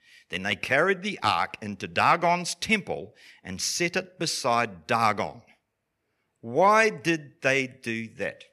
Then they carried the Ark into Dagon's temple and set it beside Dagon. Why did they do that?